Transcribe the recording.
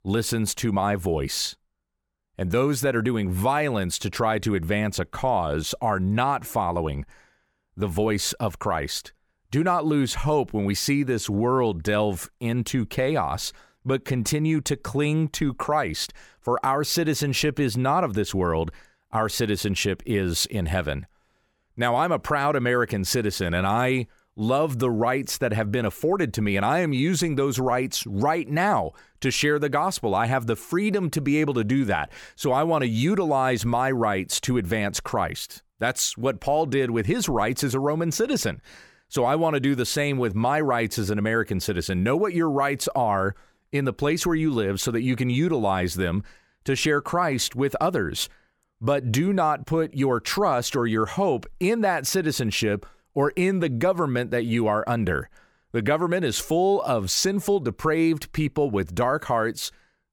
listens to my voice. And those that are doing violence to try to advance a cause are not following the voice of Christ. Do not lose hope when we see this world delve into chaos, but continue to cling to Christ. For our citizenship is not of this world, our citizenship is in heaven. Now, I'm a proud American citizen, and I love the rights that have been afforded to me, and I am using those rights right now to share the gospel. I have the freedom to be able to do that. So I want to utilize my rights to advance Christ. That's what Paul did with his rights as a Roman citizen. So, I want to do the same with my rights as an American citizen. Know what your rights are in the place where you live so that you can utilize them to share Christ with others. But do not put your trust or your hope in that citizenship or in the government that you are under. The government is full of sinful, depraved people with dark hearts